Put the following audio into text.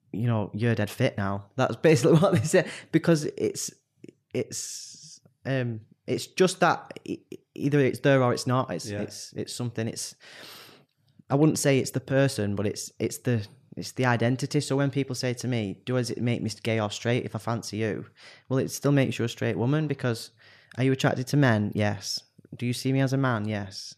you know, you're dead fit now, that's basically what they say, because it's, it's um. It's just that either it's there or it's not. It's, yeah. it's it's something. It's I wouldn't say it's the person, but it's it's the it's the identity. So when people say to me, "Does it make me gay or straight if I fancy you?" Well, it still makes you a straight woman because are you attracted to men? Yes. Do you see me as a man? Yes.